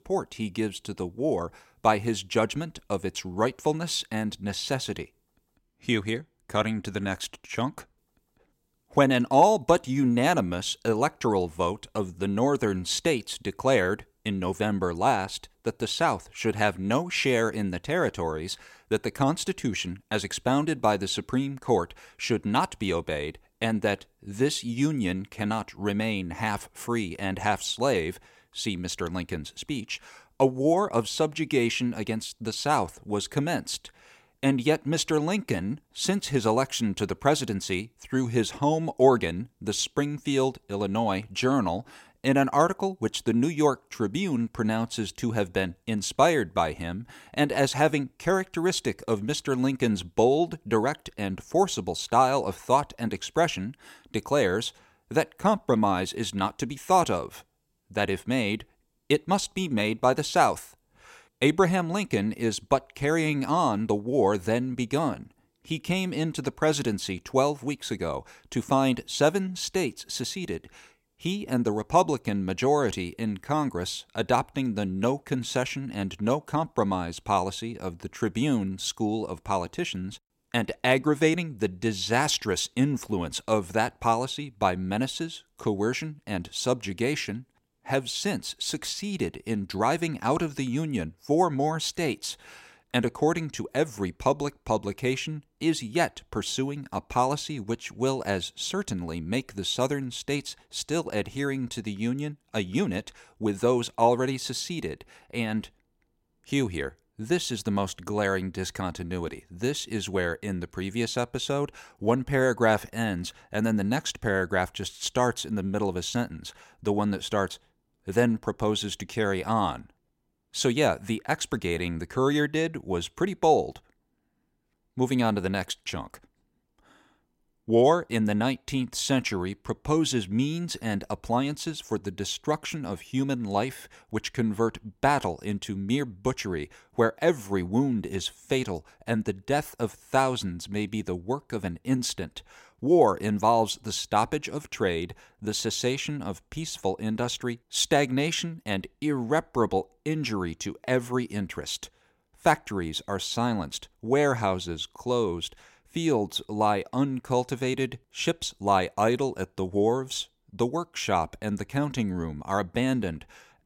he gives to the war by his judgment of its rightfulness and necessity. Hugh here, cutting to the next chunk. When an all but unanimous electoral vote of the northern states declared in November last, that the South should have no share in the territories, that the Constitution, as expounded by the Supreme Court, should not be obeyed, and that this Union cannot remain half free and half slave, see Mr. Lincoln's speech, a war of subjugation against the South was commenced. And yet, Mr. Lincoln, since his election to the presidency, through his home organ, the Springfield, Illinois Journal, in an article which the New York Tribune pronounces to have been inspired by him, and as having characteristic of Mister Lincoln's bold, direct, and forcible style of thought and expression, declares, "That compromise is not to be thought of; that if made, it must be made by the South." Abraham Lincoln is but carrying on the war then begun. He came into the presidency twelve weeks ago to find seven states seceded. He and the Republican majority in Congress, adopting the no concession and no compromise policy of the Tribune school of politicians, and aggravating the disastrous influence of that policy by menaces, coercion, and subjugation, have since succeeded in driving out of the Union four more States and according to every public publication, is yet pursuing a policy which will as certainly make the Southern states still adhering to the Union a unit with those already seceded. And, Hugh, here, this is the most glaring discontinuity. This is where, in the previous episode, one paragraph ends, and then the next paragraph just starts in the middle of a sentence the one that starts, then proposes to carry on. So, yeah, the expurgating the courier did was pretty bold. Moving on to the next chunk. War in the nineteenth century proposes means and appliances for the destruction of human life which convert battle into mere butchery, where every wound is fatal and the death of thousands may be the work of an instant. War involves the stoppage of trade, the cessation of peaceful industry, stagnation, and irreparable injury to every interest. Factories are silenced, warehouses closed. Fields lie uncultivated, ships lie idle at the wharves, the workshop and the counting room are abandoned